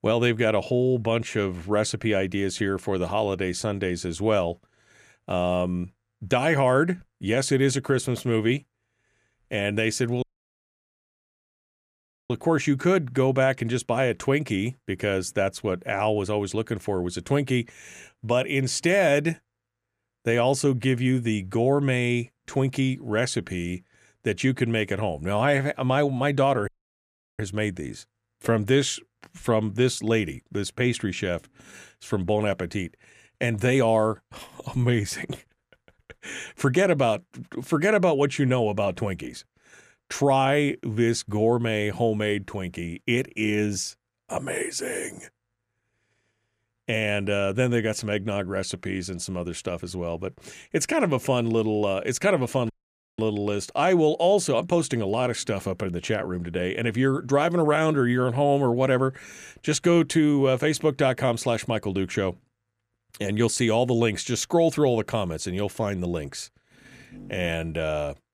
well they've got a whole bunch of recipe ideas here for the holiday sundays as well um, die hard yes it is a christmas movie and they said well of course you could go back and just buy a twinkie because that's what al was always looking for was a twinkie but instead they also give you the gourmet Twinkie recipe that you can make at home. Now, I have, my my daughter has made these from this from this lady, this pastry chef it's from Bon Appetit, and they are amazing. forget about forget about what you know about Twinkies. Try this gourmet homemade Twinkie. It is amazing. And uh, then they got some eggnog recipes and some other stuff as well. But it's kind of a fun little uh, it's kind of a fun little list. I will also I'm posting a lot of stuff up in the chat room today. And if you're driving around or you're at home or whatever, just go to uh, facebookcom slash Michael Duke Show and you'll see all the links. Just scroll through all the comments and you'll find the links. And uh,